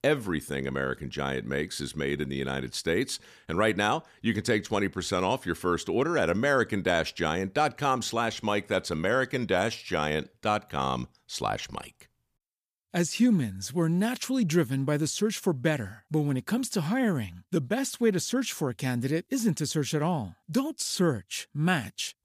Everything American Giant makes is made in the United States, and right now you can take 20% off your first order at american-giant.com/mike that's american-giant.com/mike. As humans, we're naturally driven by the search for better. But when it comes to hiring, the best way to search for a candidate isn't to search at all. Don't search, match,